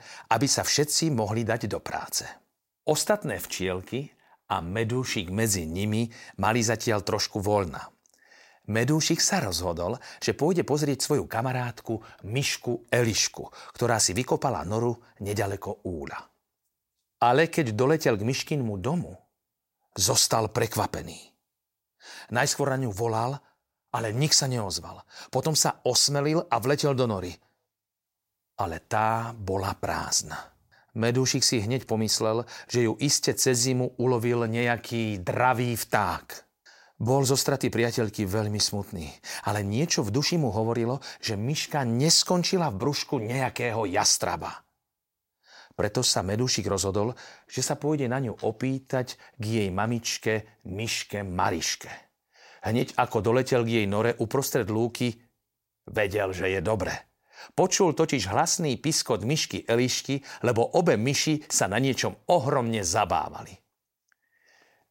aby sa všetci mohli dať do práce. Ostatné včielky a Medúšik medzi nimi mali zatiaľ trošku voľna. Medúšik sa rozhodol, že pôjde pozrieť svoju kamarátku Mišku Elišku, ktorá si vykopala noru nedaleko úla. Ale keď doletel k Miškinmu domu, zostal prekvapený. Najskôr na ňu volal, ale nik sa neozval. Potom sa osmelil a vletel do nory. Ale tá bola prázdna. Medúšik si hneď pomyslel, že ju iste cez zimu ulovil nejaký dravý vták. Bol zo straty priateľky veľmi smutný, ale niečo v duši mu hovorilo, že myška neskončila v brúšku nejakého jastraba. Preto sa Medušik rozhodol, že sa pôjde na ňu opýtať k jej mamičke myške Mariške. Hneď ako doletel k jej nore uprostred lúky, vedel, že je dobre. Počul totiž hlasný piskot Mišky Elišky, lebo obe myši sa na niečom ohromne zabávali.